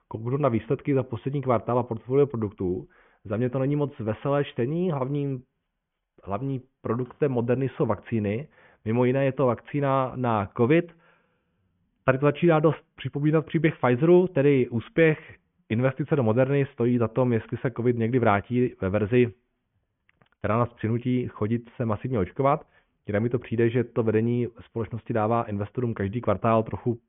kouknout na výsledky za poslední kvartál a portfolio produktů. Za mě to není moc veselé čtení, hlavní, hlavní produkty Moderny jsou vakcíny, mimo jiné je to vakcína na COVID. Tady to začíná dost připomínat příběh Pfizeru, tedy úspěch investice do Moderny stojí za tom, jestli se COVID někdy vrátí ve verzi která nás přinutí chodit se masivně očkovat kde mi to přijde, že to vedení společnosti dává investorům každý kvartál trochu